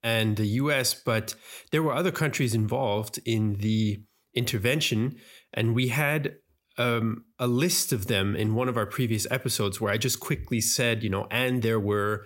and the U.S., but there were other countries involved in the intervention, and we had um, a list of them in one of our previous episodes, where I just quickly said, you know, and there were